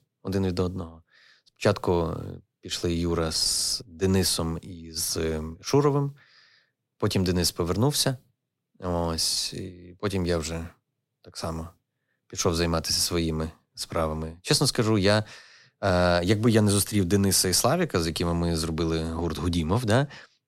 один від одного. Спочатку пішли Юра з Денисом і з Шуровим. Потім Денис повернувся. Ось, і потім я вже так само пішов займатися своїми справами. Чесно скажу, я. Якби я не зустрів Дениса і Славіка, з якими ми зробили гурт Гудімов, да,